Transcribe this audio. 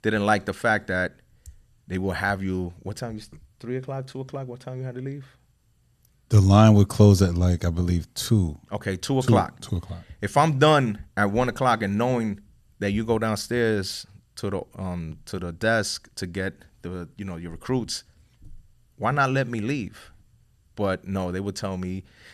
didn't like the fact that they will have you. What time? You, three o'clock. Two o'clock. What time you had to leave? The line would close at like I believe two. Okay, two o'clock. Two, two o'clock. If I'm done at one o'clock and knowing that you go downstairs to the um to the desk to get the you know your recruits, why not let me leave? But no, they would tell me